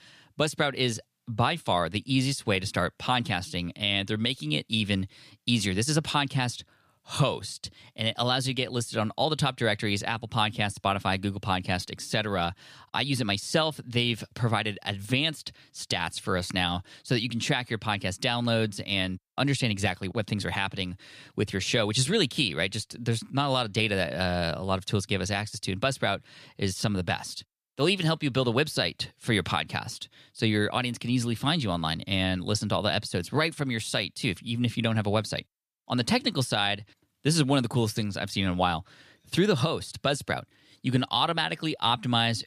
Buzzsprout is by far the easiest way to start podcasting and they're making it even easier. This is a podcast Host and it allows you to get listed on all the top directories Apple Podcast, Spotify, Google Podcast, etc. I use it myself. They've provided advanced stats for us now so that you can track your podcast downloads and understand exactly what things are happening with your show, which is really key, right? Just there's not a lot of data that uh, a lot of tools give us access to. And Buzzsprout is some of the best. They'll even help you build a website for your podcast so your audience can easily find you online and listen to all the episodes right from your site, too, if, even if you don't have a website. On the technical side, this is one of the coolest things I've seen in a while. Through the host, Buzzsprout, you can automatically optimize